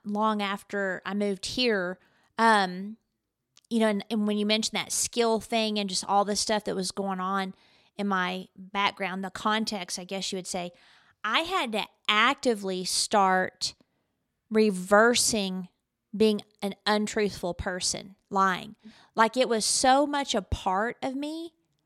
long after I moved here, um, you know, and, and when you mentioned that skill thing and just all the stuff that was going on. In my background, the context, I guess you would say, I had to actively start reversing being an untruthful person, lying. Like it was so much a part of me